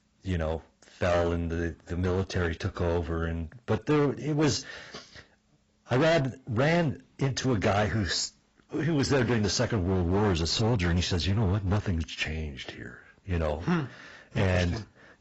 you know, fell and the, the military took over. And But there, it was, I ran, ran into a guy who's, who was there during the Second World War as a soldier. And he says, you know what? Nothing's changed here you know hmm. and